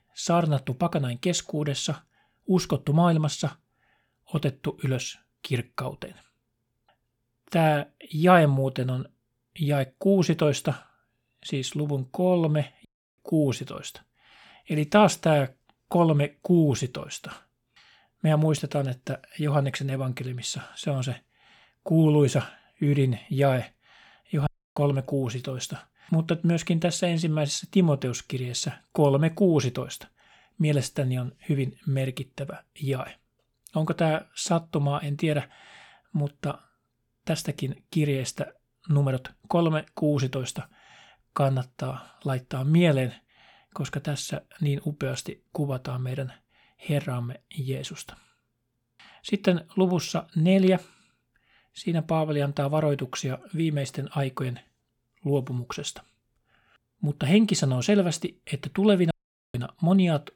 sarnattu pakanain keskuudessa, uskottu maailmassa, otettu ylös kirkkauteen. Tämä jae muuten on jae 16, siis luvun 3 16. Eli taas tämä 3.16. Me muistetaan, että Johanneksen evankelimissa se on se kuuluisa ydinjae, Johannes 3.16. Mutta myöskin tässä ensimmäisessä Timoteuskirjeessä 3.16. Mielestäni on hyvin merkittävä jae. Onko tämä sattumaa, en tiedä, mutta tästäkin kirjeestä numerot 3.16 kannattaa laittaa mieleen, koska tässä niin upeasti kuvataan meidän. Herraamme Jeesusta. Sitten luvussa neljä. Siinä Paavali antaa varoituksia viimeisten aikojen luopumuksesta. Mutta henki sanoo selvästi, että tulevina aikoina moniat